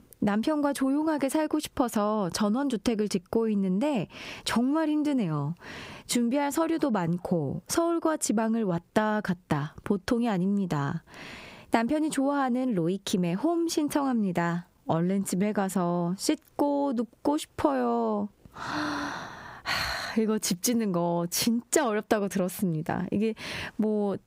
남편과 조용하게 살고 싶어서 전원주택을 짓고 있는데 정말 힘드네요. 준비할 서류도 많고 서울과 지방을 왔다 갔다 보통이 아닙니다. 남편이 좋아하는 로이킴의 홈 신청합니다. 얼른 집에 가서 씻고 눕고 싶어요. 이거 집 짓는 거 진짜 어렵다고 들었습니다. 이게 뭐